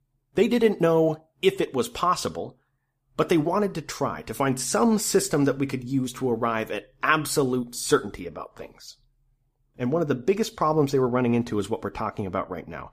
they didn't know if it was possible but they wanted to try to find some system that we could use to arrive at absolute certainty about things and one of the biggest problems they were running into is what we're talking about right now